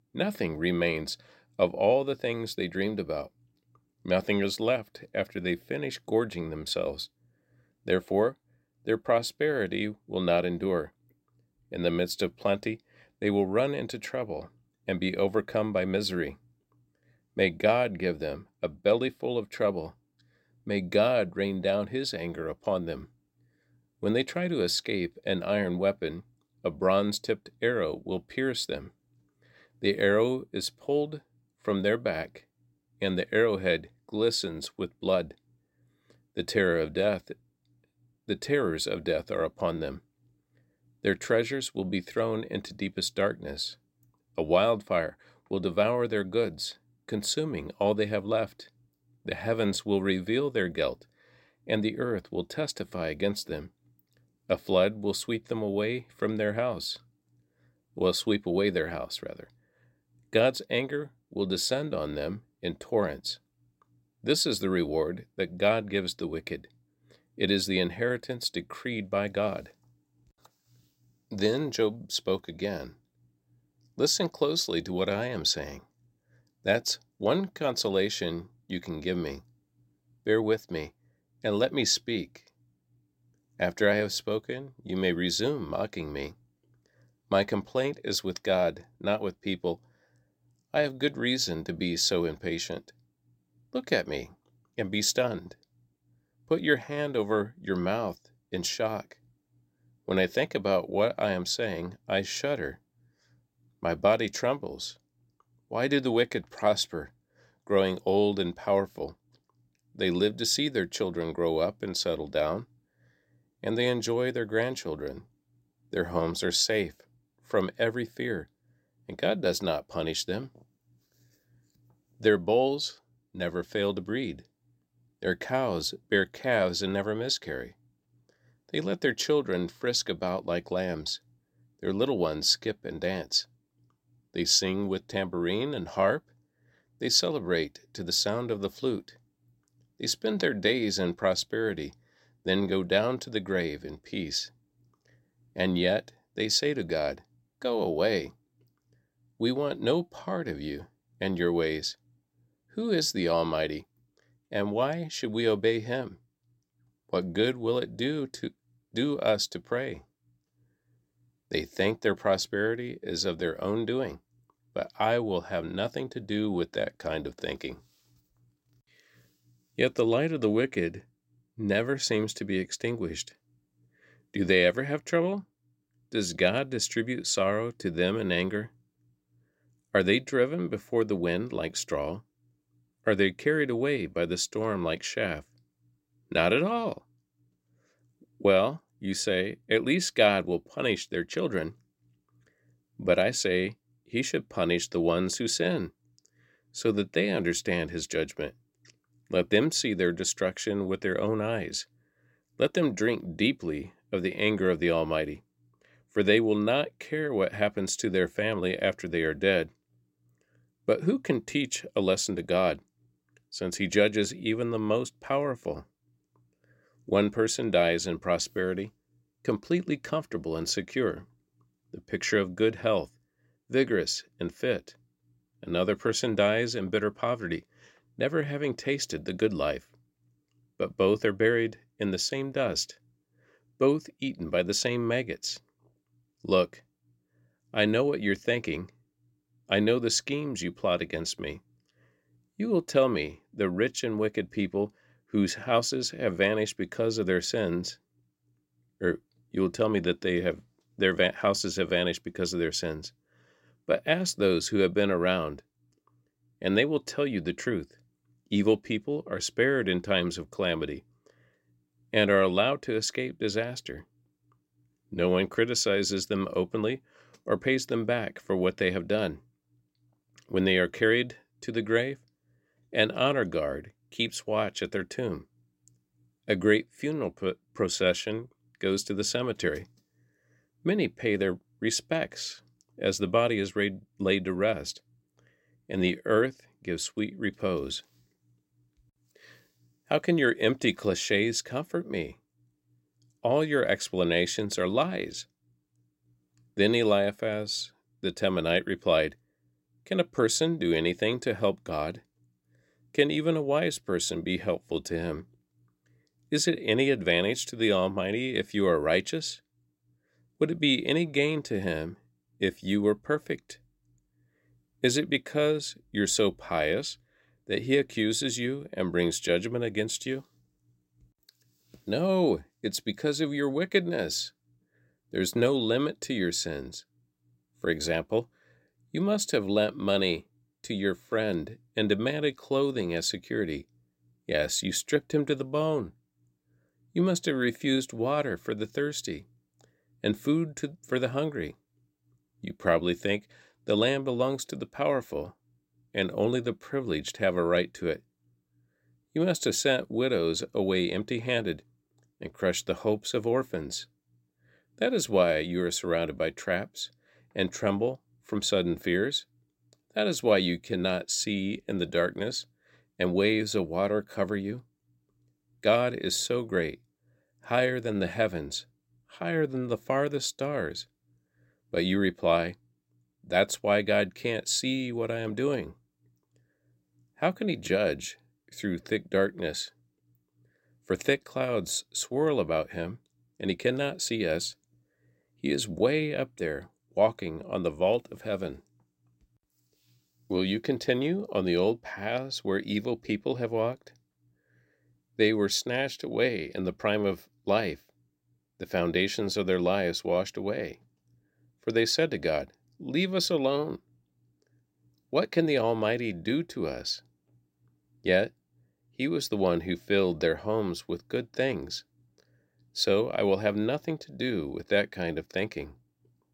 Nothing remains. Of all the things they dreamed about. Nothing is left after they finish gorging themselves. Therefore, their prosperity will not endure. In the midst of plenty, they will run into trouble and be overcome by misery. May God give them a bellyful of trouble. May God rain down His anger upon them. When they try to escape an iron weapon, a bronze tipped arrow will pierce them. The arrow is pulled. From their back and the arrowhead glistens with blood. The terror of death, the terrors of death are upon them. Their treasures will be thrown into deepest darkness. A wildfire will devour their goods, consuming all they have left. The heavens will reveal their guilt, and the earth will testify against them. A flood will sweep them away from their house. Well, sweep away their house rather. God's anger. Will descend on them in torrents. This is the reward that God gives the wicked. It is the inheritance decreed by God. Then Job spoke again Listen closely to what I am saying. That's one consolation you can give me. Bear with me and let me speak. After I have spoken, you may resume mocking me. My complaint is with God, not with people. I have good reason to be so impatient look at me and be stunned put your hand over your mouth in shock when i think about what i am saying i shudder my body trembles why do the wicked prosper growing old and powerful they live to see their children grow up and settle down and they enjoy their grandchildren their homes are safe from every fear and God does not punish them. Their bulls never fail to breed. Their cows bear calves and never miscarry. They let their children frisk about like lambs. Their little ones skip and dance. They sing with tambourine and harp. They celebrate to the sound of the flute. They spend their days in prosperity, then go down to the grave in peace. And yet they say to God, Go away. We want no part of you and your ways. Who is the Almighty, and why should we obey him? What good will it do to do us to pray? They think their prosperity is of their own doing, but I will have nothing to do with that kind of thinking. Yet the light of the wicked never seems to be extinguished. Do they ever have trouble? Does God distribute sorrow to them in anger? Are they driven before the wind like straw? Are they carried away by the storm like chaff? Not at all. Well, you say, at least God will punish their children. But I say he should punish the ones who sin, so that they understand his judgment. Let them see their destruction with their own eyes. Let them drink deeply of the anger of the Almighty, for they will not care what happens to their family after they are dead. But who can teach a lesson to God, since He judges even the most powerful? One person dies in prosperity, completely comfortable and secure, the picture of good health, vigorous and fit. Another person dies in bitter poverty, never having tasted the good life. But both are buried in the same dust, both eaten by the same maggots. Look, I know what you're thinking i know the schemes you plot against me you will tell me the rich and wicked people whose houses have vanished because of their sins or you will tell me that they have their van- houses have vanished because of their sins but ask those who have been around and they will tell you the truth evil people are spared in times of calamity and are allowed to escape disaster no one criticizes them openly or pays them back for what they have done when they are carried to the grave, an honor guard keeps watch at their tomb. A great funeral procession goes to the cemetery. Many pay their respects as the body is laid to rest, and the earth gives sweet repose. How can your empty cliches comfort me? All your explanations are lies. Then Eliaphaz, the Temanite, replied, can a person do anything to help God? Can even a wise person be helpful to him? Is it any advantage to the Almighty if you are righteous? Would it be any gain to him if you were perfect? Is it because you're so pious that he accuses you and brings judgment against you? No, it's because of your wickedness. There's no limit to your sins. For example, you must have lent money to your friend and demanded clothing as security. Yes, you stripped him to the bone. You must have refused water for the thirsty and food to, for the hungry. You probably think the land belongs to the powerful and only the privileged have a right to it. You must have sent widows away empty handed and crushed the hopes of orphans. That is why you are surrounded by traps and tremble. From sudden fears? That is why you cannot see in the darkness and waves of water cover you? God is so great, higher than the heavens, higher than the farthest stars. But you reply, That's why God can't see what I am doing. How can he judge through thick darkness? For thick clouds swirl about him and he cannot see us. He is way up there. Walking on the vault of heaven. Will you continue on the old paths where evil people have walked? They were snatched away in the prime of life, the foundations of their lives washed away. For they said to God, Leave us alone. What can the Almighty do to us? Yet he was the one who filled their homes with good things. So I will have nothing to do with that kind of thinking.